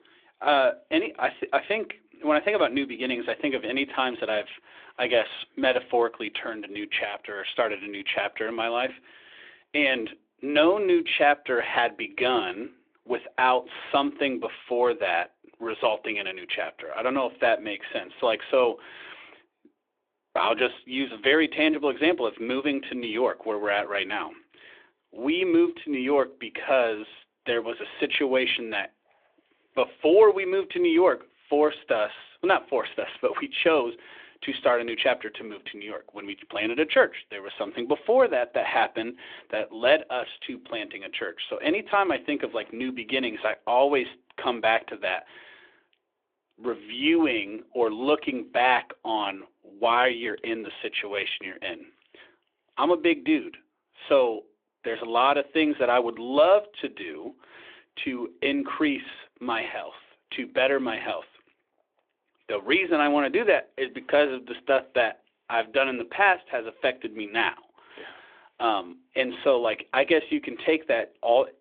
uh, any, I th- I think when I think about new beginnings, I think of any times that I've, I guess, metaphorically turned a new chapter or started a new chapter in my life, and no new chapter had begun without something before that resulting in a new chapter. I don't know if that makes sense. So like, so I'll just use a very tangible example of moving to New York, where we're at right now. We moved to New York because there was a situation that before we moved to New York forced us, well not forced us, but we chose to start a new chapter to move to New York When we planted a church. There was something before that that happened that led us to planting a church. So anytime I think of like new beginnings, I always come back to that reviewing or looking back on why you're in the situation you're in. I'm a big dude, so there's a lot of things that I would love to do. To increase my health, to better my health. The reason I want to do that is because of the stuff that I've done in the past has affected me now. Yeah. Um, and so, like, I guess you can take that all